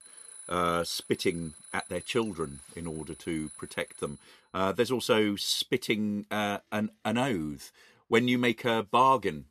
uh, spitting at their children in order to protect them. Uh, there's also spitting uh, an an oath when you make a bargain.